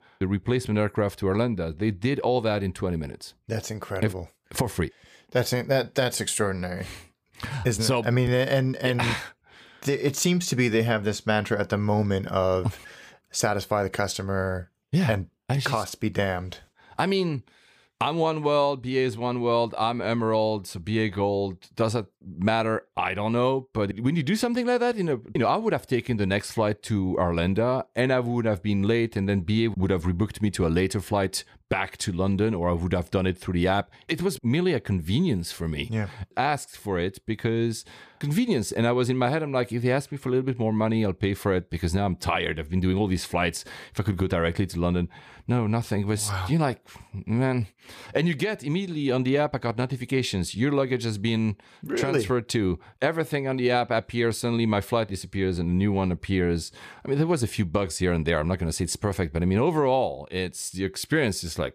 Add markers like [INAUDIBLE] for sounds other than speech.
the replacement aircraft to Orlando. They did all that in 20 minutes. That's incredible. If- for free. That's, that, that's extraordinary. Isn't it? So, I mean, and and yeah. th- it seems to be they have this mantra at the moment of [LAUGHS] satisfy the customer yeah, and just, cost be damned. I mean, I'm one world, BA is one world, I'm emerald, so BA gold does it matter, I don't know, but when you do something like that, you know you know, I would have taken the next flight to Arlenda and I would have been late and then BA would have rebooked me to a later flight back to London or I would have done it through the app. It was merely a convenience for me. Yeah. Asked for it because convenience. And I was in my head, I'm like, if they ask me for a little bit more money, I'll pay for it because now I'm tired. I've been doing all these flights. If I could go directly to London. No, nothing. It was wow. you're like man. And you get immediately on the app I got notifications. Your luggage has been [SIGHS] tr- Transfer to everything on the app appears, suddenly my flight disappears and a new one appears. I mean there was a few bugs here and there. I'm not gonna say it's perfect, but I mean overall it's the experience is